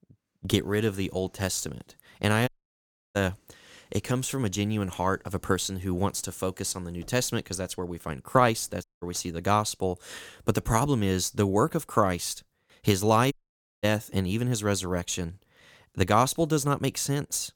get rid of the Old Testament. And I a it comes from a genuine heart of a person who wants to focus on the New Testament because that's where we find Christ, that's where we see the gospel. But the problem is the work of Christ, his life death and even his resurrection, the gospel does not make sense